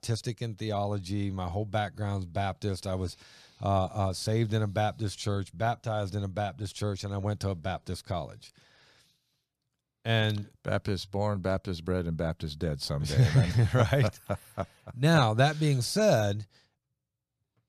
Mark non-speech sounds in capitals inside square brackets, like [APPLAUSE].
in theology my whole background's baptist i was uh, uh saved in a baptist church baptized in a baptist church and i went to a baptist college and Baptist born, Baptist bred, and Baptist dead someday. [LAUGHS] right. [LAUGHS] now, that being said,